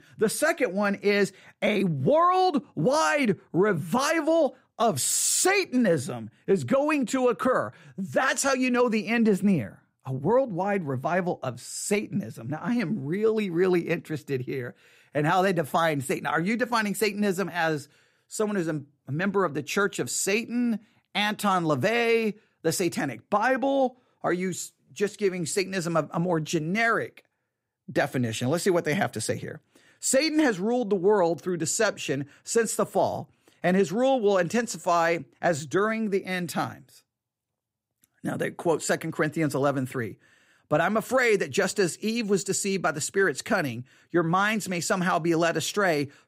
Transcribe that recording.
The second one is a worldwide revival of Satanism is going to occur. That's how you know the end is near. A worldwide revival of Satanism. Now, I am really, really interested here and how they define Satan. Are you defining Satanism as someone who's a member of the church of Satan, Anton LaVey, the Satanic Bible? Are you just giving Satanism a, a more generic definition? Let's see what they have to say here. Satan has ruled the world through deception since the fall, and his rule will intensify as during the end times. Now they quote 2 Corinthians 11.3. But I'm afraid that just as Eve was deceived by the Spirit's cunning, your minds may somehow be led astray